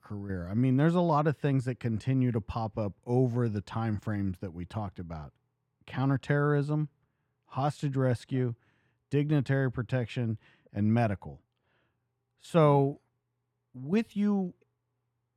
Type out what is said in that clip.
career I mean there's a lot of things that continue to pop up over the time frames that we talked about. Counterterrorism, hostage rescue, dignitary protection, and medical. So, with you